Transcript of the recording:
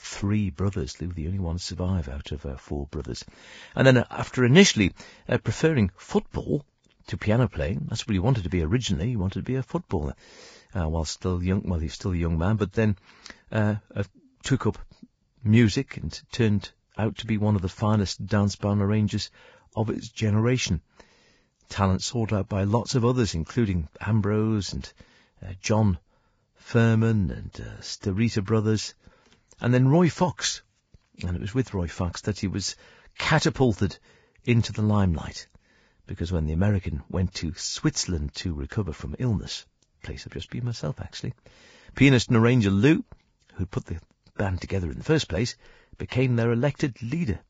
Three brothers, they were the only one to survive out of uh, four brothers. And then, uh, after initially uh, preferring football to piano playing, that's what he wanted to be originally. He wanted to be a footballer uh, while still young, while he was still a young man, but then uh, uh, took up music and turned out to be one of the finest dance band arrangers of its generation. Talent sought out by lots of others, including Ambrose and uh, John Furman and uh, Starita Brothers. And then Roy Fox, and it was with Roy Fox that he was catapulted into the limelight, because when the American went to Switzerland to recover from illness, a place I've just been myself, actually, pianist and arranger Lou, who had put the band together in the first place, became their elected leader